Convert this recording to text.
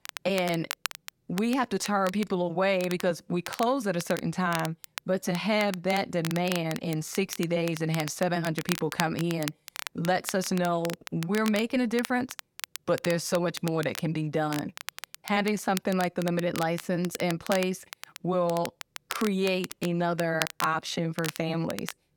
And we have to turn people away because we close at a certain time. But to have that demand in 60 days and have 700 people come in lets us know we're making a difference, but there's so much more that can be done. Having something like the limited license in place will create another option for families